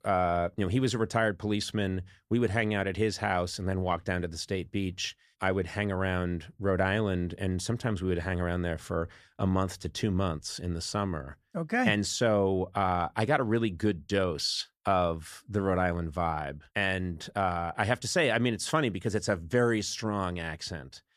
know, he was a retired policeman. We would hang out at his house and then walk down to the state beach. I would hang around Rhode Island and sometimes we would hang around there for a month to two months in the summer. Okay. And so uh, I got a really good dose of the Rhode Island vibe. And uh, I have to say, I mean, it's funny because it's a very strong accent.